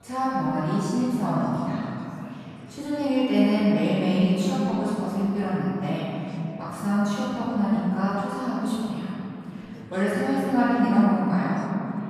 차 병아리 신입사원입니다 취준생일 때는 매일매일이 취업하고 싶어서 힘들었는데 막상 취업하고 나니까 퇴사하고 싶네요 원래 사회생활은 이런 건가요?